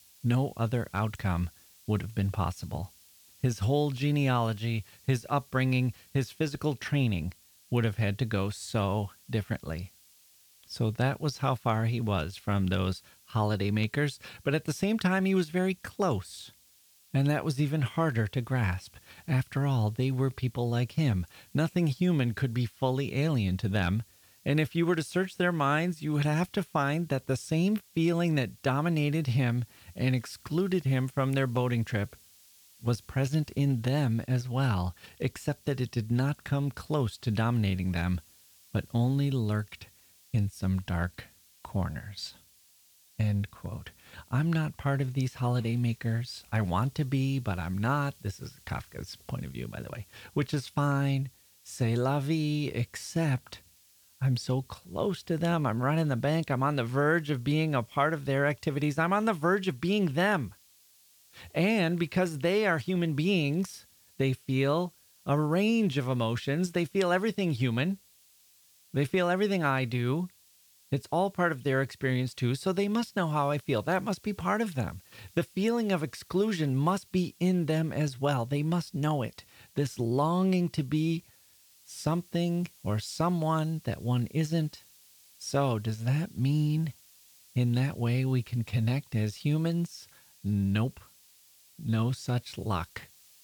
No other outcome would have been possible. His whole genealogy, his upbringing, his physical training would have had to go so differently. So that was how far he was from those holidaymakers. But at the same time, he was very close. And that was even harder to grasp. After all, they were people like him. Nothing human could be fully alien to them. And if you were to search their minds, you would have to find that the same feeling that dominated him and excluded him from their boating trip was present in them as well, except that it did not come close to dominating them, but only lurked. In some dark corners. End quote. I'm not part of these holiday makers. I want to be, but I'm not. This is Kafka's point of view, by the way, which is fine. Say la vie, except I'm so close to them. I'm running right the bank. I'm on the verge of being a part of their activities. I'm on the verge of being them. And because they are human beings, they feel a range of emotions, they feel everything human. They feel everything I do. It's all part of their experience too. So they must know how I feel. That must be part of them. The feeling of exclusion must be in them as well. They must know it. This longing to be something or someone that one isn't. So does that mean in that way we can connect as humans? Nope. No such luck.